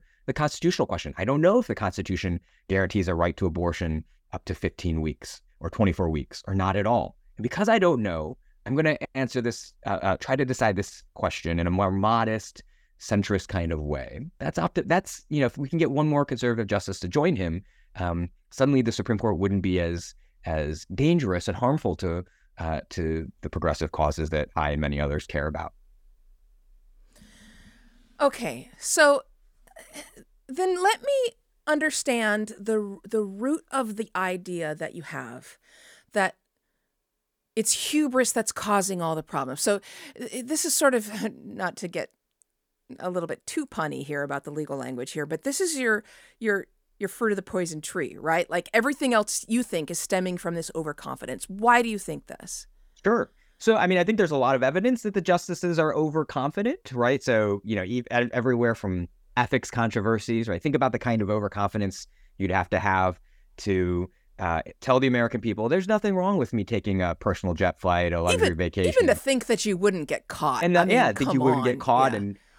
the constitutional question. I don't know if the Constitution guarantees a right to abortion up to 15 weeks or 24 weeks or not at all. And because I don't know, I'm going to answer this, uh, uh, try to decide this question in a more modest, centrist kind of way. That's opti- That's you know, if we can get one more conservative justice to join him, um, suddenly the Supreme Court wouldn't be as as dangerous and harmful to uh, to the progressive causes that I and many others care about. Okay, so then let me understand the the root of the idea that you have that it's hubris that's causing all the problems. So this is sort of not to get a little bit too punny here about the legal language here, but this is your your your fruit of the poison tree, right? Like everything else you think is stemming from this overconfidence. Why do you think this? Sure. So, I mean, I think there's a lot of evidence that the justices are overconfident, right? So, you know, everywhere from ethics controversies, right? Think about the kind of overconfidence you'd have to have to uh, tell the American people: there's nothing wrong with me taking a personal jet flight, a luxury even, vacation, even to think that you wouldn't get caught, and the, I yeah, mean, I think you on. wouldn't get caught yeah. and